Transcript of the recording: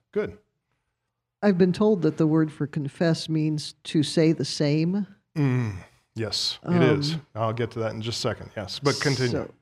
good I've been told that the word for confess means to say the same, mm-hmm. yes, it um, is, I'll get to that in just a second, yes, but continue so,